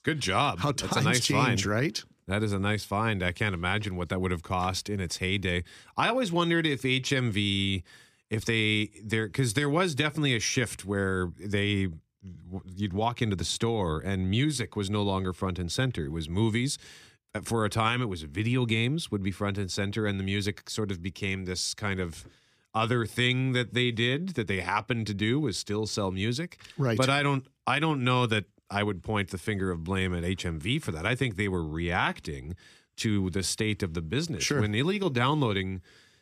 Good job. How That's time's a nice change, find, right? That is a nice find. I can't imagine what that would have cost in its heyday. I always wondered if HMV if they there because there was definitely a shift where they you'd walk into the store and music was no longer front and center it was movies for a time it was video games would be front and center and the music sort of became this kind of other thing that they did that they happened to do was still sell music right but i don't i don't know that i would point the finger of blame at hmv for that i think they were reacting to the state of the business sure. when the illegal downloading